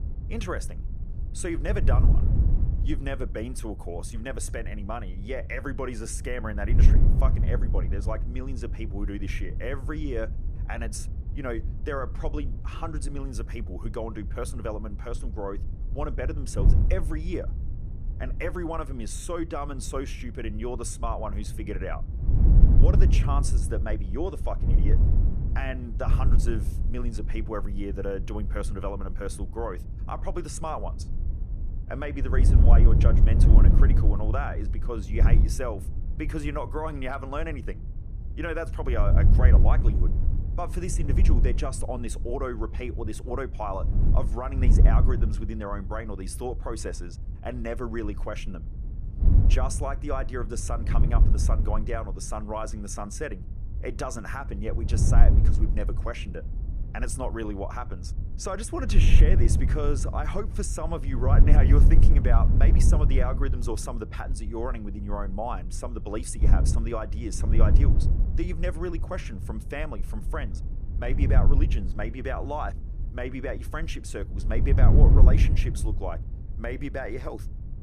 Interesting. So you've never done one. You've never been to a course. You've never spent any money. Yet everybody's a scammer in that industry. Fucking everybody. There's like millions of people who do this shit every year and it's you know, there are probably hundreds of millions of people who go and do personal development, personal growth, want to better themselves every year. And every one of them is so dumb and so stupid, and you're the smart one who's figured it out. What are the chances that maybe you're the fucking idiot and the hundreds of millions of people every year that are doing personal development and personal growth are probably the smart ones? And maybe the reason why you're judgmental and a critical and all that is because you hate yourself because you're not growing and you haven't learned anything. You know, that's probably a, a greater likelihood but for this individual they're just on this auto-repeat or this autopilot of running these algorithms within their own brain or these thought processes and never really question them just like the idea of the sun coming up and the sun going down or the sun rising the sun setting it doesn't happen yet we just say it because we've never questioned it and it's not really what happens so i just wanted to share this because i hope for some of you right now you're thinking about maybe some of the algorithms or some of the patterns that you're running within your own mind some of the beliefs that you have some of the ideas some of the ideals that you've never really questioned from family from friends maybe about religions maybe about life maybe about your friendship circles maybe about what relationships look like maybe about your health